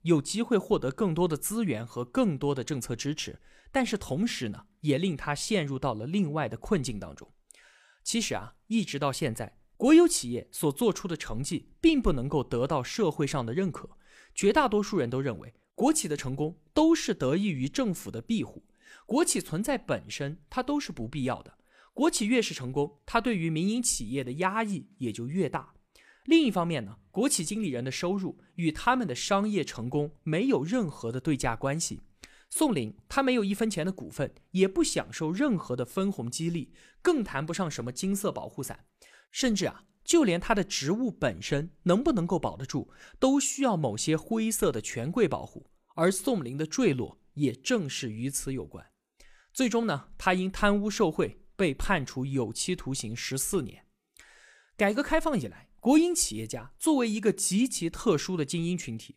有机会获得更多的资源和更多的政策支持，但是同时呢，也令他陷入到了另外的困境当中。其实啊，一直到现在，国有企业所做出的成绩并不能够得到社会上的认可。绝大多数人都认为，国企的成功都是得益于政府的庇护，国企存在本身它都是不必要的。国企越是成功，它对于民营企业的压抑也就越大。另一方面呢，国企经理人的收入与他们的商业成功没有任何的对价关系。宋林，他没有一分钱的股份，也不享受任何的分红激励，更谈不上什么金色保护伞，甚至啊，就连他的职务本身能不能够保得住，都需要某些灰色的权贵保护。而宋林的坠落，也正是与此有关。最终呢，他因贪污受贿被判处有期徒刑十四年。改革开放以来，国营企业家作为一个极其特殊的精英群体